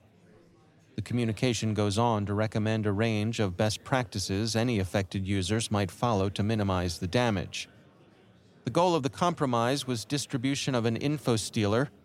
The communication goes on to recommend a range of best practices any affected users might follow to minimize the damage. The goal of the compromise was distribution of an info stealer.